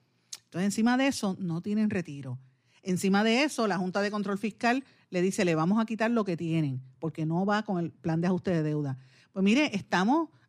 entonces encima de eso no tienen retiro encima de eso la junta de control fiscal le dice le vamos a quitar lo que tienen porque no va con el plan de ajuste de deuda pues mire, estamos